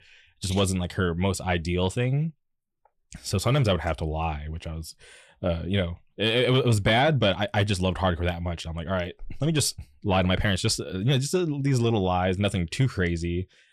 just wasn't like her most ideal thing so sometimes i would have to lie which i was uh you know it, it, was, it was bad but i i just loved hardcore that much and i'm like all right let me just lie to my parents just uh, you know just uh, these little lies nothing too crazy